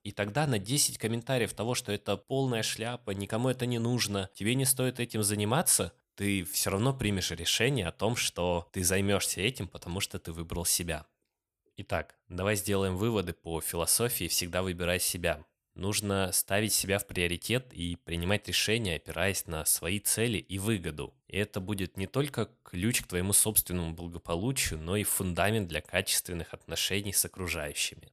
И тогда на 10 комментариев того, что это полная шляпа, никому это не нужно, тебе не стоит этим заниматься, ты все равно примешь решение о том, что ты займешься этим, потому что ты выбрал себя. Итак, давай сделаем выводы по философии, всегда выбирая себя. Нужно ставить себя в приоритет и принимать решения, опираясь на свои цели и выгоду. И это будет не только ключ к твоему собственному благополучию, но и фундамент для качественных отношений с окружающими.